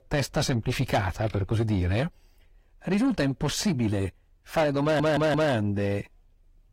testa semplificata per così dire risulta impossibile fare domande